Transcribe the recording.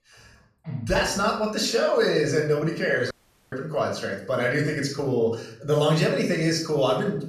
that's not what the show is and nobody cares grip and quad strength, but I do think it's cool. The longevity thing is cool. I've been